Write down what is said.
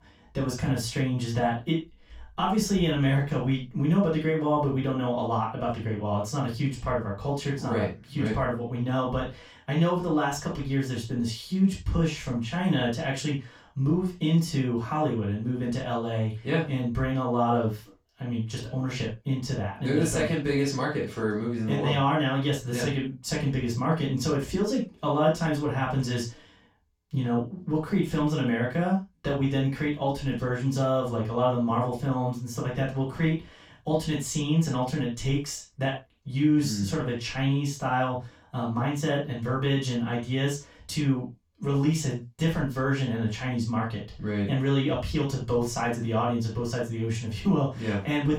that was kind of strange is that it. Obviously in America we, we know about the Great Wall, but we don't know a lot about the Great Wall. It's not a huge part of our culture. It's not right, a huge right. part of what we know. But I know over the last couple of years there's been this huge push from China to actually move into Hollywood and move into LA. Yeah. And bring a lot of I mean, just ownership into that. They're the second don't. biggest market for movies in the and world. And they are now, yes, the yeah. second second biggest market. And so it feels like a lot of times what happens is, you know, we'll create films in America. That we then create alternate versions of, like a lot of the Marvel films and stuff like that. that we'll create alternate scenes and alternate takes that use mm. sort of a Chinese style uh, mindset and verbiage and ideas to release a. Different version in a Chinese market, right. and really appeal to both sides of the audience and both sides of the ocean, if you will. Yeah. And